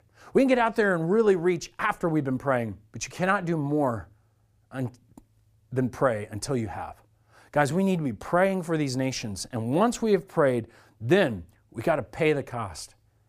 we can get out there and really reach after we've been praying but you cannot do more un, than pray until you have guys we need to be praying for these nations and once we have prayed then we got to pay the cost